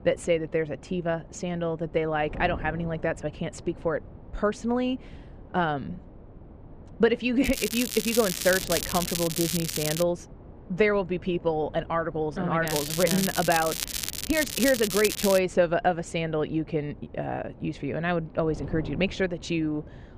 that say that there's a Tiva sandal that they like. I don't have any like that, so I can't speak for it personally. Um, but if you if you if you go and search like comfortable disney sandals there will be people and articles and oh articles gosh. written yeah. about here's here's a great choice of a, of a sandal you can uh, use for you and i would always encourage you to make sure that you